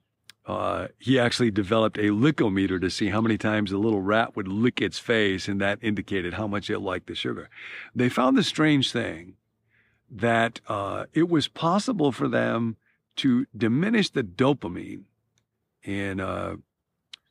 he actually developed a lickometer to see how many times a little rat would lick its face, and that indicated how much it liked the sugar. They found this strange thing. That uh, it was possible for them to diminish the dopamine in a